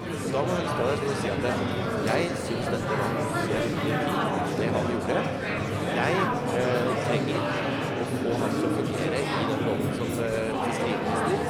Da må hun stå der og si at Jeg Jeg dette var helt idioti mm. Det han gjorde jeg, eh, trenger og få han til å fungere i den rollen som uh, fiskeriminister.